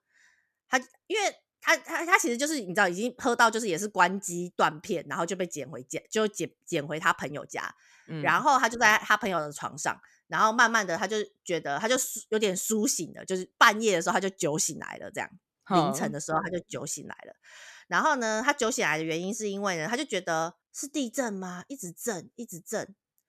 ，他因为他他他其实就是你知道已经喝到就是也是关机断片，然后就被捡回家，就捡捡回他朋友家、嗯，然后他就在他朋友的床上，然后慢慢的他就觉得他就有点苏醒了，就是半夜的时候他就酒醒来了，这样凌晨的时候他就酒醒来了。然后呢，他酒醒来的原因是因为呢，他就觉得是地震吗？一直震，一直震